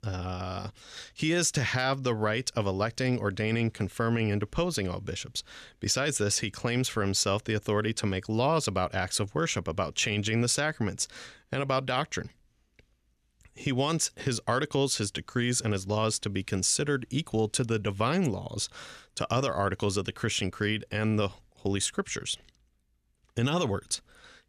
Uh, he is to have the right of electing, ordaining, confirming, and deposing all bishops. Besides this, he claims for himself the authority to make laws about acts of worship, about changing the sacraments, and about doctrine. He wants his articles, his decrees, and his laws to be considered equal to the divine laws, to other articles of the Christian Creed and the Holy Scriptures. In other words,